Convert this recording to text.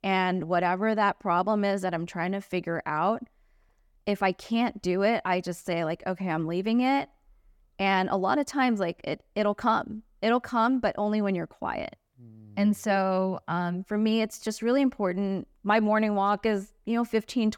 and whatever that problem is that i'm trying to figure out if i can't do it i just say like okay i'm leaving it and a lot of times like it it'll come it'll come but only when you're quiet and so um for me it's just really important my morning walk is you know 15